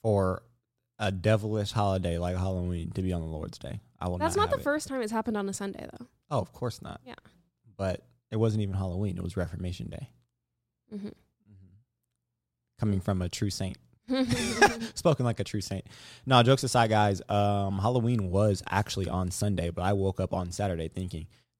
a devilish holiday like Halloween to be on the Lord's day that's not, not the it. first time it's happened on a Sunday, though. Oh, of course not. Yeah, but it wasn't even Halloween; it was Reformation Day. Mm-hmm. Mm-hmm. Coming yeah. from a true saint, spoken like a true saint. No, jokes aside, guys. Um, Halloween was actually on Sunday, but I woke up on Saturday thinking